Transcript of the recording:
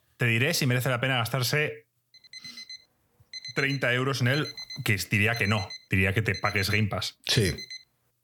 te diré si merece la pena gastarse 30 euros en él. que Diría que no. Diría que te pagues Game Pass. Sí.